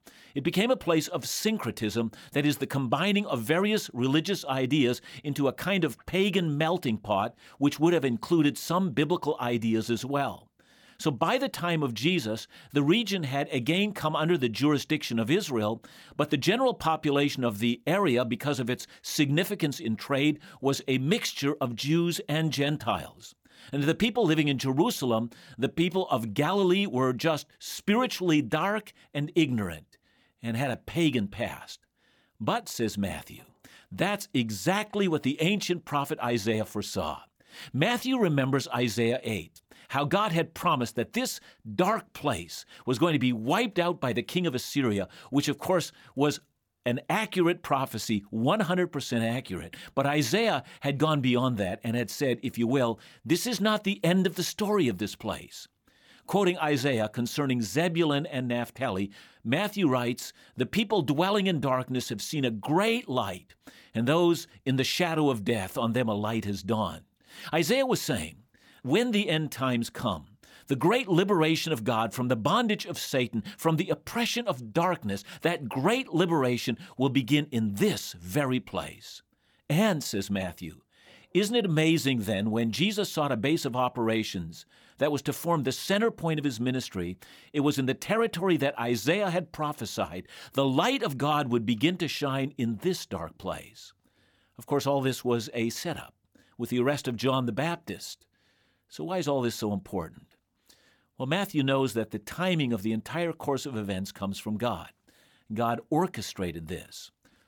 it became a place of syncretism that is the combining of various religious ideas into a kind of pagan melting pot which would have included some biblical ideas as well so by the time of Jesus the region had again come under the jurisdiction of Israel but the general population of the area because of its significance in trade was a mixture of Jews and Gentiles and the people living in Jerusalem the people of Galilee were just spiritually dark and ignorant and had a pagan past but says Matthew that's exactly what the ancient prophet Isaiah foresaw Matthew remembers Isaiah 8, how God had promised that this dark place was going to be wiped out by the king of Assyria, which, of course, was an accurate prophecy, 100% accurate. But Isaiah had gone beyond that and had said, if you will, this is not the end of the story of this place. Quoting Isaiah concerning Zebulun and Naphtali, Matthew writes, The people dwelling in darkness have seen a great light, and those in the shadow of death, on them a light has dawned. Isaiah was saying, When the end times come, the great liberation of God from the bondage of Satan, from the oppression of darkness, that great liberation will begin in this very place. And, says Matthew, isn't it amazing, then, when Jesus sought a base of operations that was to form the center point of his ministry, it was in the territory that Isaiah had prophesied, the light of God would begin to shine in this dark place. Of course, all this was a setup. With the arrest of John the Baptist. So, why is all this so important? Well, Matthew knows that the timing of the entire course of events comes from God. God orchestrated this.